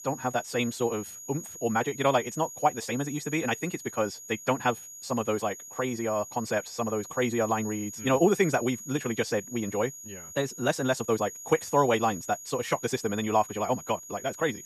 don't have that same sort of oomph or magic you know like it's not quite the same as it used to be and i think it's because they don't have some of those like crazier concepts some of those crazier line reads mm. you know all the things that we've literally just said we enjoy Yeah, there's less and less of those like quick throwaway lines that sort of shock the system and then you laugh because you're like, oh my god, like that's crazy.